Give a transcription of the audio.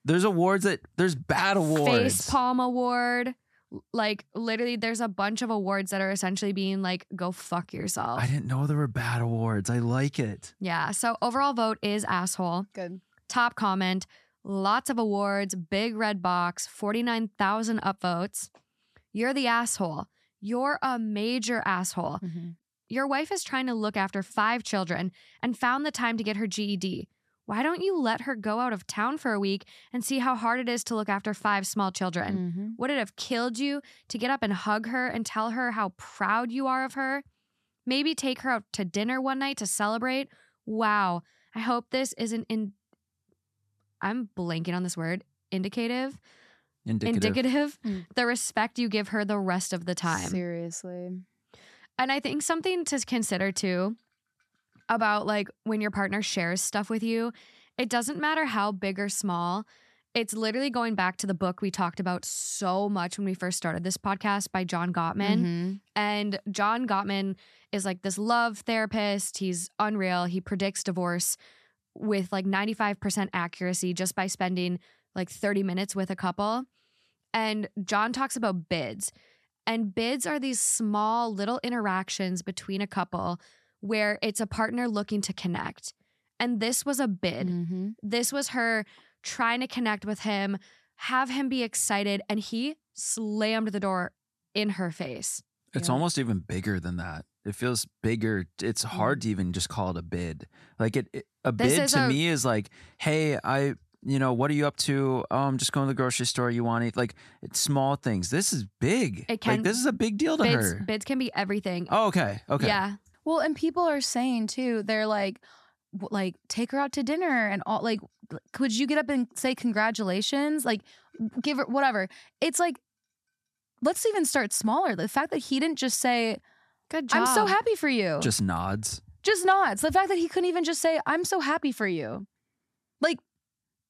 There's awards that, there's bad awards. Face palm award. Like literally, there's a bunch of awards that are essentially being like, go fuck yourself. I didn't know there were bad awards. I like it. Yeah. So overall vote is asshole. Good. Top comment. Lots of awards. Big red box. 49,000 upvotes. You're the asshole. You're a major asshole. Mm-hmm. Your wife is trying to look after five children and found the time to get her GED. Why don't you let her go out of town for a week and see how hard it is to look after five small children? Mm-hmm. Would it have killed you to get up and hug her and tell her how proud you are of her? Maybe take her out to dinner one night to celebrate? Wow. I hope this isn't in. I'm blanking on this word, indicative. Indicative. Indicative, the respect you give her the rest of the time. Seriously. And I think something to consider too about like when your partner shares stuff with you, it doesn't matter how big or small. It's literally going back to the book we talked about so much when we first started this podcast by John Gottman. Mm-hmm. And John Gottman is like this love therapist. He's unreal. He predicts divorce with like 95% accuracy just by spending like 30 minutes with a couple and John talks about bids. And bids are these small little interactions between a couple where it's a partner looking to connect. And this was a bid. Mm-hmm. This was her trying to connect with him, have him be excited and he slammed the door in her face. It's know? almost even bigger than that. It feels bigger. It's hard yeah. to even just call it a bid. Like it, it a this bid to a, me is like, "Hey, I you know, what are you up to? Um oh, just going to the grocery store. You want to eat like it's small things. This is big. It can. Like, this is a big deal to bids, her. Bids can be everything. Oh, okay. Okay. Yeah. Well, and people are saying too, they're like, like take her out to dinner and all. Like, could you get up and say congratulations? Like, give her whatever. It's like, let's even start smaller. The fact that he didn't just say, Good job. I'm so happy for you. Just nods. Just nods. The fact that he couldn't even just say, I'm so happy for you. Like,